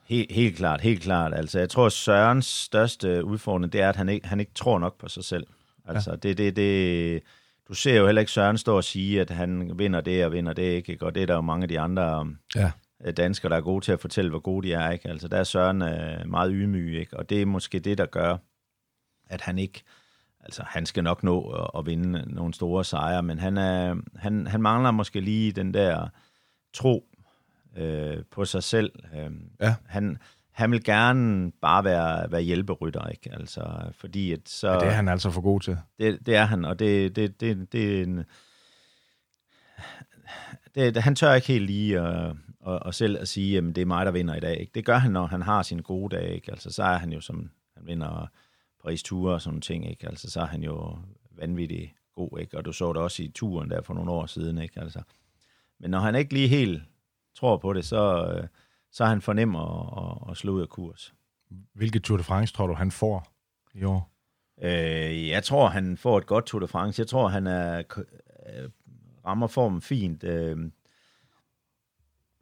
Helt, helt klart, helt klart. Altså, jeg tror, at Sørens største udfordring, er, at han ikke, han ikke tror nok på sig selv. Altså, ja. det, det, det, du ser jo heller ikke Søren stå og sige, at han vinder det og vinder det, ikke? Og det er der jo mange af de andre ja. danskere, der er gode til at fortælle, hvor gode de er, ikke? Altså, der er Søren meget ydmyg, ikke? Og det er måske det, der gør, at han ikke, altså han skal nok nå og vinde nogle store sejre, men han er han, han mangler måske lige den der tro øh, på sig selv. Øh, ja. han, han vil gerne bare være være hjælperytter ikke, altså fordi at så ja, det er han altså for god til. Det, det er han, og det det det, det, det det det han tør ikke helt lige at, og, og selv at sige jamen, det er mig der vinder i dag ikke? Det gør han når han har sin gode dag ikke, altså så er han jo som han vinder fristure og sådan nogle ting, ikke? Altså, så er han jo vanvittigt god. Ikke? Og du så det også i turen der for nogle år siden. Ikke? Altså. Men når han ikke lige helt tror på det, så, så er han fornem at, at slå ud af kurs. Hvilket Tour de France tror du, han får i år? Øh, jeg tror, han får et godt Tour de France. Jeg tror, han er, rammer formen fint.